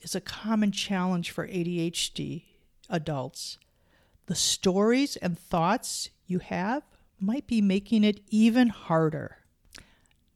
is a common challenge for ADHD adults, the stories and thoughts you have might be making it even harder.